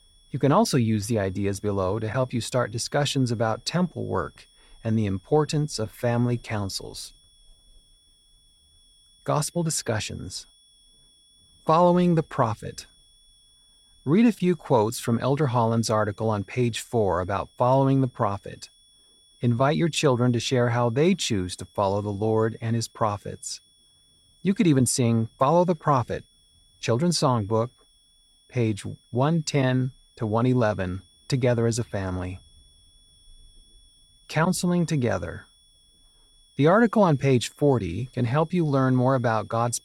You can also use the ideas below to help you start discussions about temple work and the importance of family councils. Gospel Discussions. Following the Prophet. Read a few quotes from Elder Holland's article on page four about following the Prophet. Invite your children to share how they choose to follow the Lord and his prophets. You could even sing Follow the Prophet, Children's Songbook, page 110 to 111, together as a family. Counseling Together. The article on page 40 can help you learn more about God's